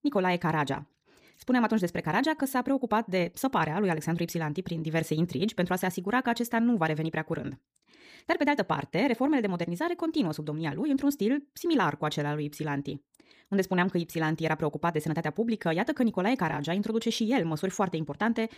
Nicolae Caragia, Spuneam atunci despre Caragia că s-a preocupat de săparea lui Alexandru Ypsilanti prin diverse intrigi pentru a se asigura că acesta nu va reveni prea curând. Dar, pe de altă parte, reformele de modernizare continuă sub domnia lui într-un stil similar cu acela lui Ypsilanti. Unde spuneam că Ypsilanti era preocupat de sănătatea publică, iată că Nicolae Caragia introduce și el măsuri foarte importante